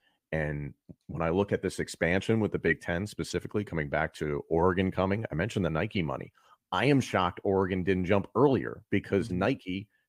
and when I look at this expansion with the Big Ten, specifically coming back to Oregon coming, I mentioned the Nike money. I am shocked Oregon didn't jump earlier because mm-hmm. Nike